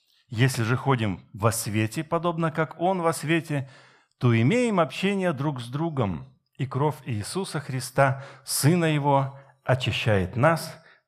Если же ходим во свете, подобно как Он во свете, то имеем общение друг с другом, и кровь Иисуса Христа, Сына Его, очищает нас